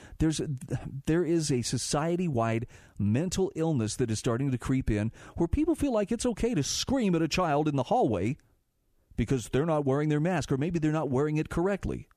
there's a, there is a society-wide mental illness that is starting to creep in where people feel like it's okay to scream at a child in the hallway because they're not wearing their mask or maybe they're not wearing it correctly